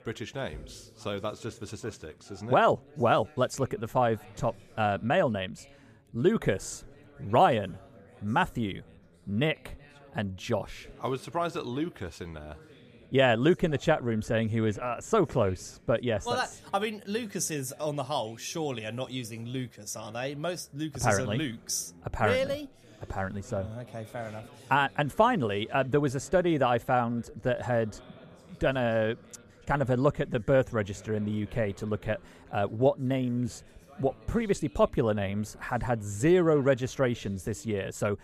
British names. So that's just for statistics, isn't it? Well, well, let's look at the five top uh, male names: Lucas, Ryan, Matthew, Nick. And Josh, I was surprised at Lucas in there. Yeah, Luke in the chat room saying he was uh, so close. But yes, well, that's... That, I mean, Lucas on the whole surely are not using Lucas, are they? Most Lucas are Lukes, apparently. Really? Apparently, so. Uh, okay, fair enough. Uh, and finally, uh, there was a study that I found that had done a kind of a look at the birth register in the UK to look at uh, what names. What previously popular names had had zero registrations this year? So